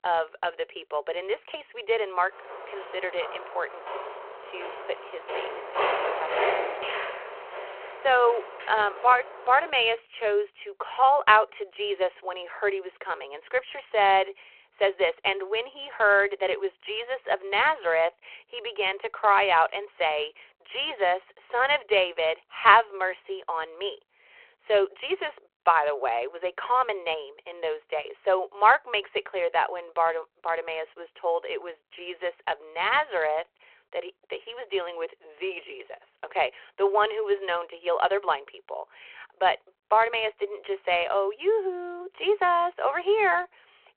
of of the people but in this case we did in mark considered it important to put his name in there which I found interesting so um, Bar- Bartimaeus chose to call out to Jesus when he heard he was coming and scripture said says this and when he heard that it was Jesus of Nazareth he began to cry out and say Jesus son of David have mercy on me so jesus by the way was a common name in those days so mark makes it clear that when bartimaeus was told it was jesus of nazareth that he, that he was dealing with the jesus okay the one who was known to heal other blind people but bartimaeus didn't just say oh you-hoo jesus over here